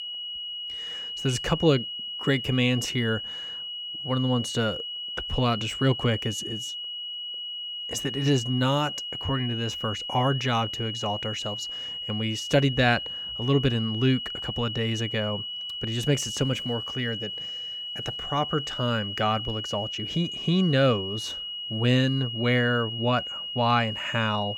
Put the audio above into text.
so there's a couple of great commands here. one of the ones to, to pull out just real quick is, is, is that it is not according to this verse our job to exalt ourselves. and we studied that a little bit in luke a couple of days ago. But he just makes it so much more clear that at the proper time, God will exalt you. He, he knows when, where, what, why, and how